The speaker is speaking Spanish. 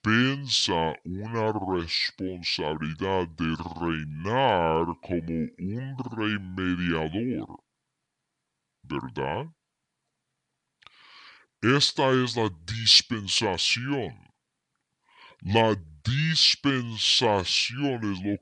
una responsabilidad de reinar como un remediador, ¿verdad? Esta es la dispensación. La dispensación es lo